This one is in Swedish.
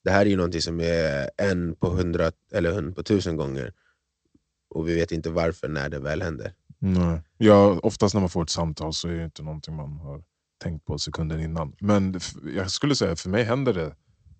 Det här är ju någonting som är en på, hundra, eller hund på tusen gånger. Och vi vet inte varför när det väl händer. Nej. Ja, oftast när man får ett samtal så är det ju inte någonting man har tänkt på sekunden innan. Men jag skulle säga att för mig händer det